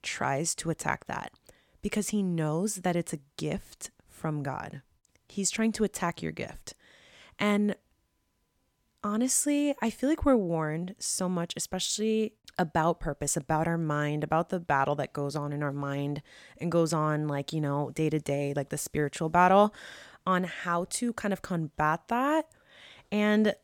tries to attack that because he knows that it's a gift from God. He's trying to attack your gift. And honestly, I feel like we're warned so much especially about purpose, about our mind, about the battle that goes on in our mind and goes on like, you know, day to day like the spiritual battle on how to kind of combat that. And